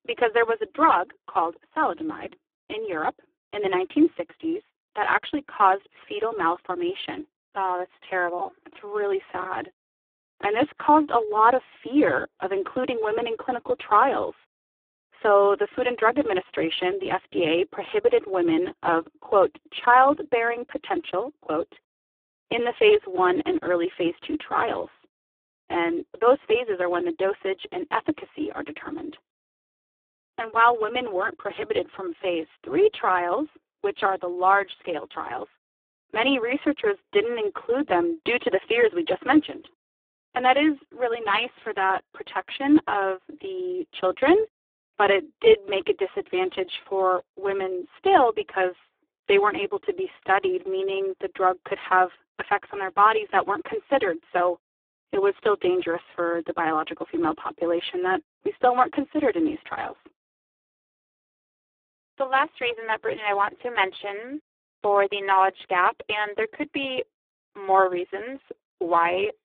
because there was a drug called thalidomide in Europe in the 1960s that actually caused fetal malformation. Oh, that's terrible. That's really sad. And this caused a lot of fear of including women in clinical trials. So the Food and Drug Administration, the FDA, prohibited women of, quote, childbearing potential, quote, in the phase one and early phase two trials and those phases are when the dosage and efficacy are determined and while women weren't prohibited from phase 3 trials which are the large scale trials many researchers didn't include them due to the fears we just mentioned and that is really nice for that protection of the children but it did make a disadvantage for women still because they weren't able to be studied meaning the drug could have effects on their bodies that weren't considered so it was still dangerous for the biological female population that we still weren't considered in these trials. The last reason that Brittany and I want to mention for the knowledge gap, and there could be more reasons why